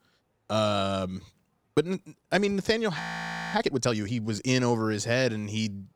Um, but I mean, Nathaniel Hackett would tell you he was in over his head, and he